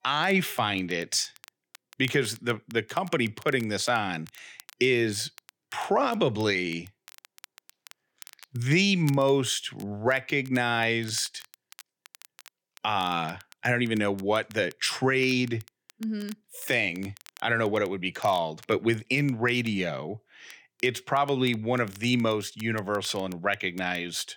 I find it because the the company putting this on is probably the most recognized uh I don't even know what the trade mm-hmm. thing, I don't know what it would be called, but within radio, it's probably one of the most universal and recognized